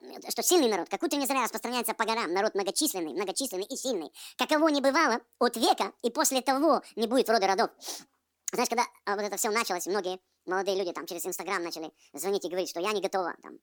что сильный народ, как утренняя зря, распространяется по горам, народ многочисленный, многочисленный и сильный, каково не бывало от века и после того не будет роды родов. Знаешь, когда вот это все началось, многие молодые люди там через Инстаграм начали звонить и говорить, что я не готова, там,